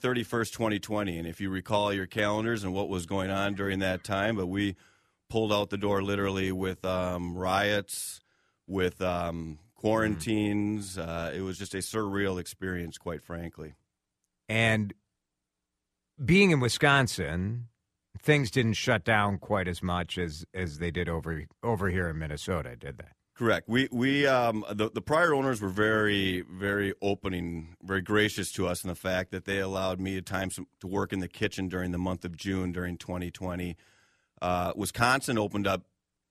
2020. And if you recall your calendars and what was going on during that time, but we pulled out the door literally with um, riots, with um, quarantines. Mm. Uh, it was just a surreal experience, quite frankly. And being in Wisconsin, Things didn't shut down quite as much as, as they did over over here in Minnesota, did they? Correct. We we um, the, the prior owners were very, very opening, very gracious to us in the fact that they allowed me a time to work in the kitchen during the month of June during 2020. Uh, Wisconsin opened up